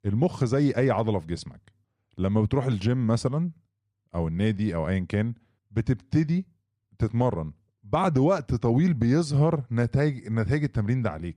المخ زي اي عضله في جسمك لما بتروح الجيم مثلا او النادي او ايا كان بتبتدي تتمرن بعد وقت طويل بيظهر نتائج نتائج التمرين ده